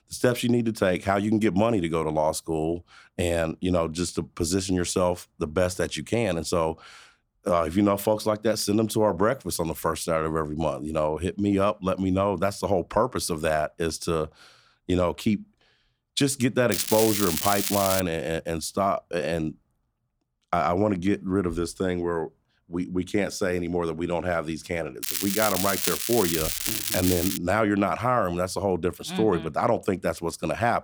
the steps you need to take, how you can get money to go to law school, and you know just to position yourself the best that you can. And so. Uh, if you know folks like that, send them to our breakfast on the first Saturday of every month you know hit me up let me know that's the whole purpose of that is to you know keep just get that exposure and pipeline and, and stop and I, I want to get rid of this thing where we, we can't say anymore that we don't have these candidates. If we got them right there for you, mm-hmm. and then now you're not hiring, them, that's a whole different story. Mm-hmm. But I don't think that's what's going to